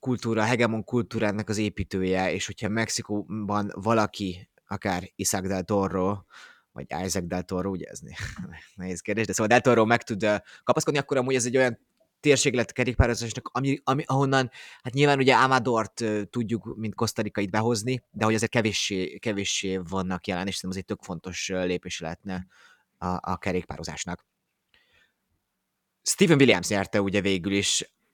kultúra, hegemon kultúrának az építője, és hogyha Mexikóban valaki, akár Isaac del Toro, vagy Isaac del Toro, ugye ez nehéz né, kérdés, de szóval del Toro meg tud kapaszkodni, akkor amúgy ez egy olyan térséglet a kerékpározásnak, ami, ami, ahonnan, hát nyilván ugye Amadort uh, tudjuk, mint kosztarikait behozni, de hogy azért kevéssé, kevéssé vannak jelen, és szerintem itt tök fontos lépés lehetne a, a, kerékpározásnak. Stephen Williams nyerte ugye végül is